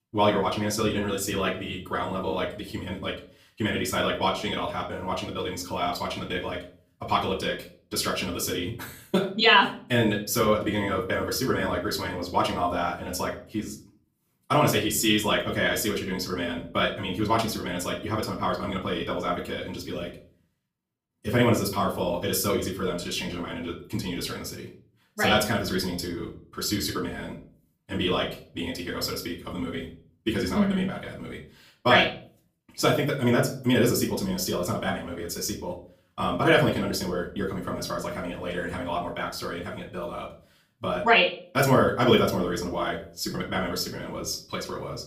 While you were watching Man of Steel, you didn't really see like the ground level, like the human, like humanity side, like watching it all happen, watching the buildings collapse, watching the big, like apocalyptic destruction of the city. yeah. And so at the beginning of Batman vs. Superman, like Bruce Wayne was watching all that, and it's like he's i don't want to say he sees like okay i see what you're doing superman but i mean he was watching superman it's like you have a ton of powers but i'm gonna play devil's advocate and just be like if anyone is this powerful it is so easy for them to just change their mind and to continue destroying the city right. so that's kind of his reasoning to pursue superman and be like the anti-hero so to speak of the movie because he's not mm-hmm. like the main bad guy of the movie but right. So I think that I mean that's I mean it is a sequel to Man of Steel. It's not a Batman movie. It's a sequel, um, but I definitely can understand where you're coming from as far as like having it later and having a lot more backstory and having it build up. But right, that's more. I believe that's more the reason of why Superman Batman versus Superman was placed where it was.